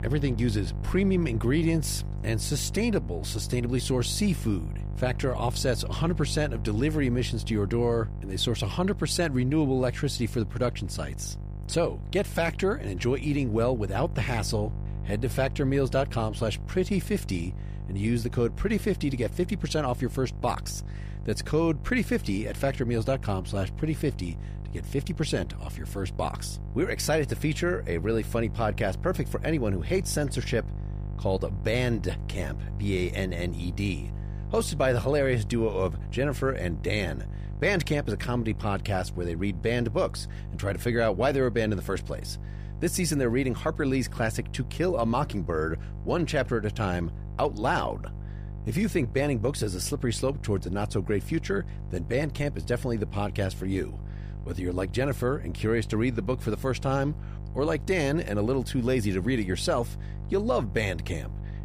Everything uses premium ingredients and sustainable, sustainably sourced seafood. Factor offsets 100% of delivery emissions to your door and they source 100% renewable electricity for the production sites. So get Factor and enjoy eating well without the hassle. Head to factormeals.com slash pretty50 and use the code pretty50 to get 50% off your first box. That's code pretty50 at factormeals.com slash pretty50 to get 50% off your first box. We're excited to feature a really funny podcast perfect for anyone who hates censorship called Band Camp, B-A-N-N-E-D, hosted by the hilarious duo of Jennifer and Dan. Bandcamp is a comedy podcast where they read banned books and try to figure out why they were banned in the first place this season they're reading harper lee's classic to kill a mockingbird one chapter at a time out loud if you think banning books is a slippery slope towards a not-so-great future then bandcamp is definitely the podcast for you whether you're like jennifer and curious to read the book for the first time or like dan and a little too lazy to read it yourself you'll love bandcamp